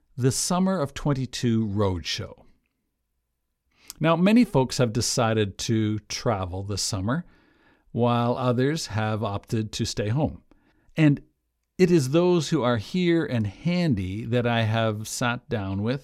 the Summer of 22 Roadshow. Now, many folks have decided to travel this summer, while others have opted to stay home. And it is those who are here and handy that I have sat down